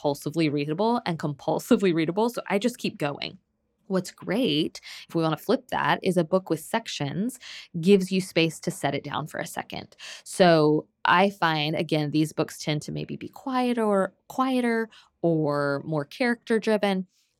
readable and compulsively readable so i just keep going what's great if we want to flip that is a book with sections gives you space to set it down for a second so i find again these books tend to maybe be quieter quieter or more character driven